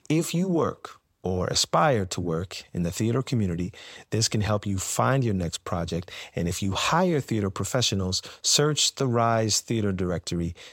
If you work or aspire to work in the theater community, this can help you find your next project. And if you hire theater professionals, search the Rise Theater directory